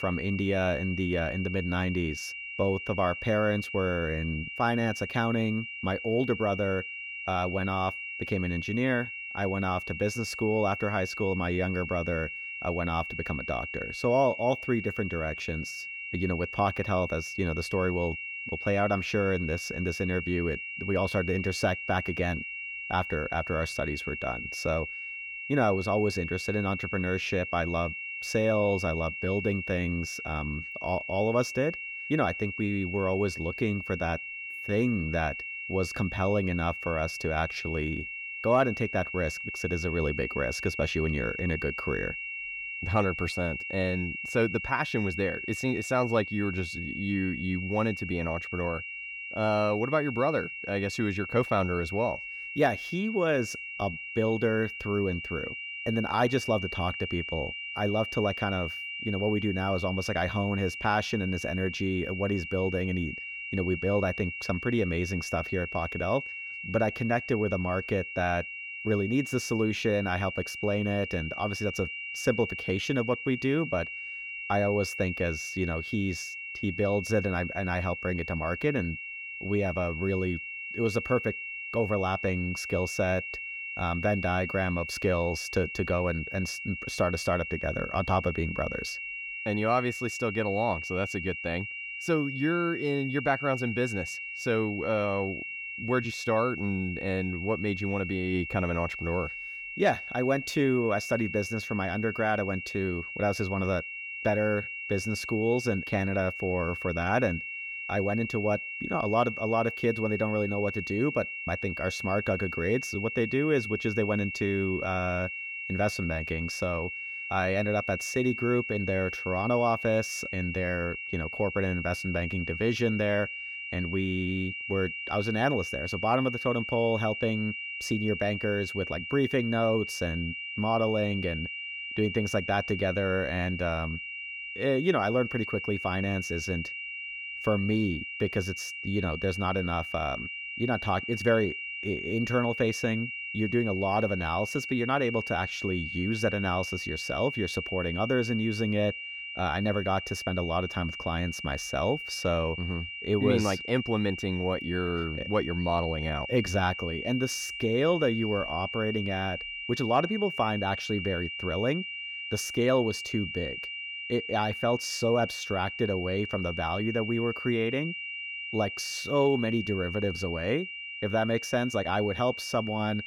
India in the uh, in the mid '90s. Both of our parents were in finance, accounting. My older brother. Uh, went off became an engineer I went off to business school after high school my younger brother I went off to become a doctor so all all three different directions you know with pocket health as you know the story will will play out I'm sure in this in this interview it we all started to intersect back again after after our studies were done so you know I was always interested in entrepreneurship I love sales I love building things um all, all of us did you know I think we were always looking for that thing that Was compelling enough for us to actually go out and take that risk because it is a really big risk, especially when you're in a good career. Hundred percent. And so the passion was there. It seems it sounds like you were just you you wanted to be an entrepreneur. Uh, What about your brother? I guess who was your co-founder as well? Yeah, he was a builder through and through. And then I just love to talk to people. I love to like kind of you know what we do now is almost like I hone his passion and his energy, what he's building, and he. You know, we build, I think, some pretty amazing stuff here at Pocket Health, but I connected with a market that really needs the solution. I help explain it. And obviously that's a simplification of what we do, but I always think as, you know, he's he builds it and I and I help bring it to market and we have a really it was a perfect overlapping skill set, um, Venn diagram of skills to to go and and start a startup together on top of being brothers. And you obviously still get along, so that's a good thing. So you're in your backgrounds in business. So uh, where'd you start and, and what made you want to be kind of an entrepreneur? Yeah. I went to I studied business for my undergrad. I went to what else is one of the better business schools in Canada for for that. And I went into what, you know, a lot of a lot of kids when they don't really know what to do, but I think are smart, got good grades. So what they do is which is they went into uh, investment banking. So I ended up at Citigroup in their Toronto office in their you know corporate and investment banking division there, and we were I was an analyst there so bottom of the totem pole helping senior bankers with like briefing notes and modeling and doing things like that together and um, it, you know I learned pretty quickly finance isn't for me because it's you know there's not enough um, you're not talking it's very internal facing you're doing a lot of analysis but you're not able to actually use that analysis yourself you're supporting others in using it uh, i never got to spend a lot of time with clients myself so mm-hmm. it you was mean like implementing what you're what you're modeling out exactly and the scale that you were operating at which a lot of people find actually very thrilling the scale was too big it, i felt so abstracted away from the value that we were creating like so many derivatives away if that makes sense like i would help someone